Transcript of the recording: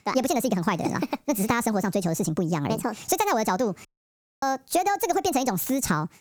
对、啊，也不见得是一个很坏的人啦。那只是大家生活上追求的事情不一样而已。没错，所以站在我的角度觉得这个会变成一种思潮